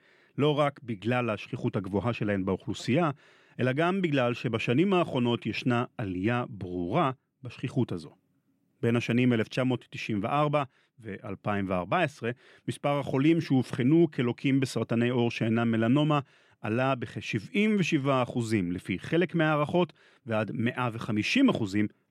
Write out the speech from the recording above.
לא רק בגלל השכיחות הגבוהה שלהן באוכלוסייה, אלא גם בגלל שבשנים האחרונות ישנה עלייה ברורה בשכיחות הזו. בין השנים 1994 ו-2014, מספר החולים שאובחנו כלוקים בסרטני עור שאינם מלנומה עלה בכ-77% לפי חלק מההערכות, ועד